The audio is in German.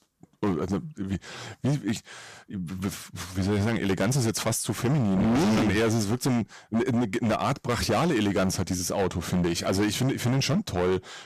also, wie, wie, ich, wie soll ich sagen, Eleganz ist jetzt fast zu feminin, nee. sondern eher also es wirkt so ein, eine, eine Art brachiale Eleganz hat dieses Auto, finde ich. Also ich finde ihn find schon toll.